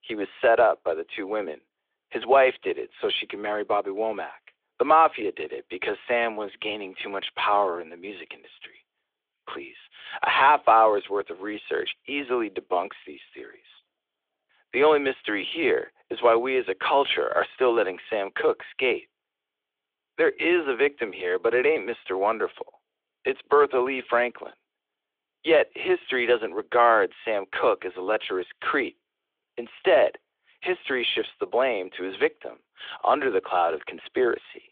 he was set up by the two women. His wife did it so she could marry Bobby Womack. The mafia did it because Sam was gaining too much power in the music industry. Please, a half hour's worth of research easily debunks these theories. The only mystery here is why we as a culture are still letting Sam Cooke skate. There is a victim here, but it ain't Mr. Wonderful. It's Bertha Lee Franklin. Yet history doesn't regard Sam Cooke as a lecherous creep. Instead, history shifts the blame to his victim under the cloud of conspiracy